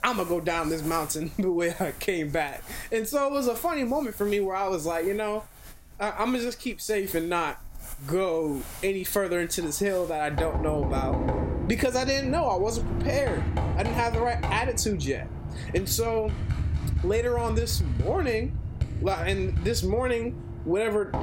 I'm gonna go down this mountain the way I came back. And so it was a funny moment for me where I was like, you know, I- I'm gonna just keep safe and not go any further into this hill that I don't know about because I didn't know. I wasn't prepared. I didn't have the right attitude yet. And so later on this morning and this morning whatever